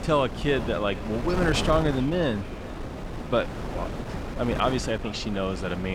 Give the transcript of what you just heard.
tell a kid that like, well, women are stronger than men? But I mean, obviously, I think she knows that a